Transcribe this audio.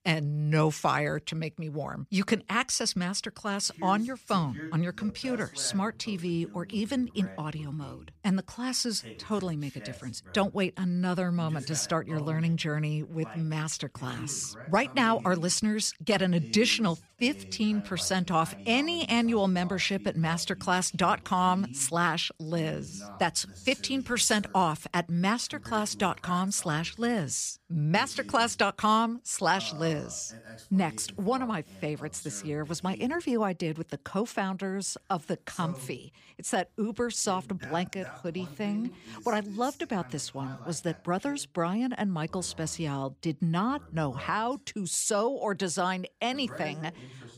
and no fire to make me warm. You can access MasterClass on your phone, on your computer, smart TV or even in audio mode. And the classes totally make a difference. Don't wait another moment to start your learning journey with Masterclass. Right now, our listeners get an additional 15% off any annual membership at masterclass.com slash Liz. That's 15% off at masterclass.com slash Liz. Masterclass.com Liz. Next, one of my favorites this year was my interview I did with the co founders of the Comfy. It's that uber soft blanket hoodie thing. What I loved about this one was that brothers Brian and Michael Special did not know how to sew or design anything,